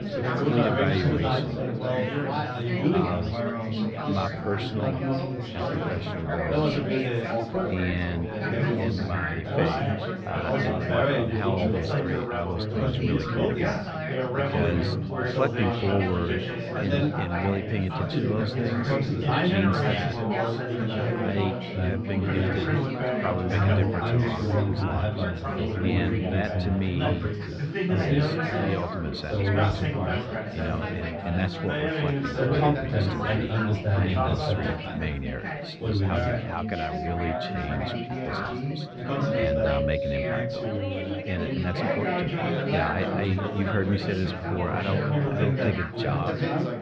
a complete evaluation of my personal and professional goals, and and my faith, and uh, what and how all those three, how those things really come together. Because reflecting forward and and really paying attention to those things means that I have been gifted to probably make a difference in a lot of people's lives. And that, to me, is the ultimate satisfaction, you know. Right. And and that's what reflecting forward means to me right. in those three main areas: is how can how can I really change people's lives and uh, make an impact on them, and and that's important to me. You know, I I you've heard me say this before. I don't I don't take a job,